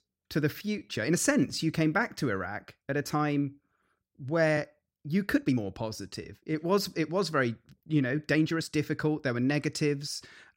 to the future. In a sense, you came back to Iraq at a time where you could be more positive. It was it was very you know dangerous, difficult. There were negatives.